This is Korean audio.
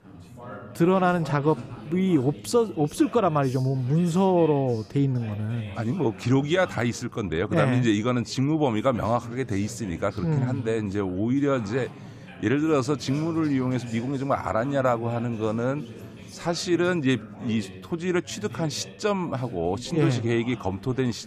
드러나는 작업 이, 없, 없을 거란 말이죠. 뭐 문서로 돼 있는 거는. 아니, 뭐, 기록이야 다 있을 건데요. 그 다음에 네. 이제 이거는 직무 범위가 명확하게 돼 있으니까 그렇긴 한데 음. 이제 오히려 이제 예를 들어서 직무를 이용해서 미공개 정보를 알았냐라고 하는 거는 사실은 이제 이 토지를 취득한 시점하고 신도시 네. 계획이 검토된